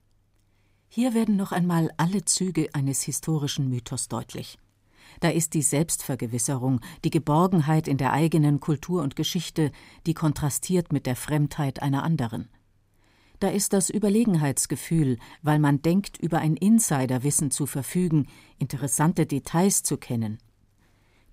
Hier werden noch einmal alle Züge eines historischen Mythos deutlich. Da ist die Selbstvergewisserung, die Geborgenheit in der eigenen Kultur und Geschichte, die kontrastiert mit der Fremdheit einer anderen. Da ist das Überlegenheitsgefühl, weil man denkt, über ein Insiderwissen zu verfügen, interessante Details zu kennen.